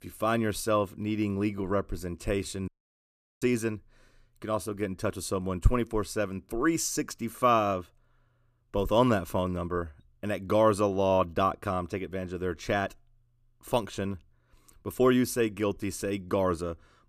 you find yourself needing legal representation season, you can also get in touch with someone 24 7 365, both on that phone number and at GarzaLaw.com. Take advantage of their chat function. Before you say guilty, say Garza.